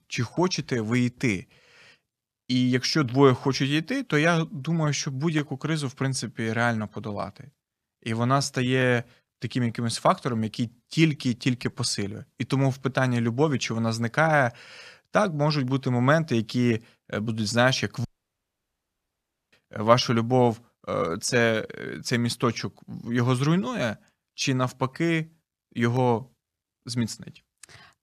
чи хочете ви йти. І якщо двоє хочуть іти, то я думаю, що будь-яку кризу в принципі реально подолати, і вона стає. Таким якимось фактором, який тільки тільки посилює, і тому, в питанні любові, чи вона зникає, так можуть бути моменти, які будуть знаєш, як викликом, ваша любов це цей місточок його зруйнує, чи навпаки його зміцнить.